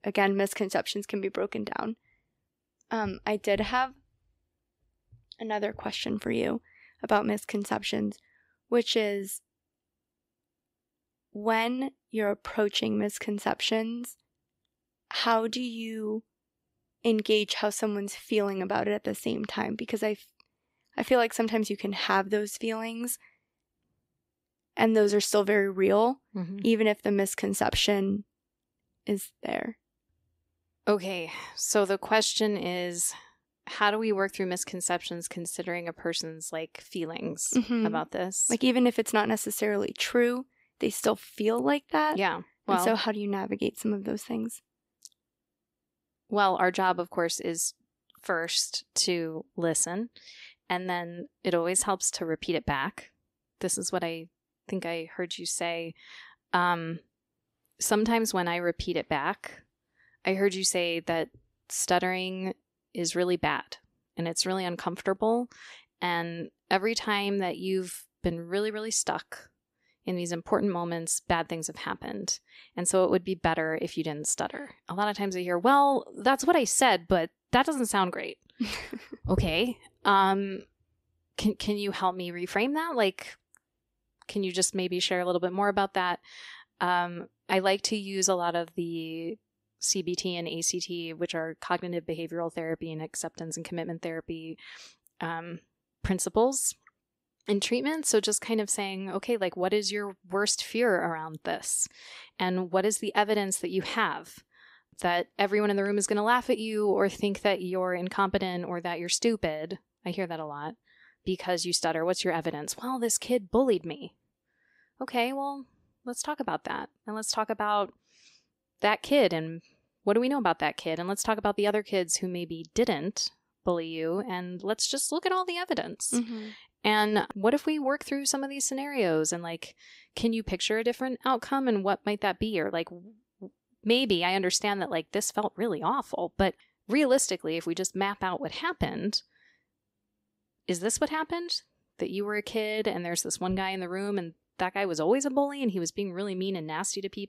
again misconceptions can be broken down um i did have another question for you about misconceptions which is when you're approaching misconceptions how do you engage how someone's feeling about it at the same time because i f- i feel like sometimes you can have those feelings and those are still very real mm-hmm. even if the misconception is there okay so the question is how do we work through misconceptions considering a person's like feelings mm-hmm. about this? Like, even if it's not necessarily true, they still feel like that. Yeah. Well, and so, how do you navigate some of those things? Well, our job, of course, is first to listen, and then it always helps to repeat it back. This is what I think I heard you say. Um, sometimes, when I repeat it back, I heard you say that stuttering is really bad and it's really uncomfortable and every time that you've been really really stuck in these important moments bad things have happened and so it would be better if you didn't stutter a lot of times i hear well that's what i said but that doesn't sound great okay um can, can you help me reframe that like can you just maybe share a little bit more about that um, i like to use a lot of the CBT and ACT, which are cognitive behavioral therapy and acceptance and commitment therapy um, principles and treatment. So, just kind of saying, okay, like, what is your worst fear around this? And what is the evidence that you have that everyone in the room is going to laugh at you or think that you're incompetent or that you're stupid? I hear that a lot because you stutter. What's your evidence? Well, this kid bullied me. Okay, well, let's talk about that. And let's talk about that kid and what do we know about that kid and let's talk about the other kids who maybe didn't bully you and let's just look at all the evidence mm-hmm. and what if we work through some of these scenarios and like can you picture a different outcome and what might that be or like w- maybe i understand that like this felt really awful but realistically if we just map out what happened is this what happened that you were a kid and there's this one guy in the room and that guy was always a bully and he was being really mean and nasty to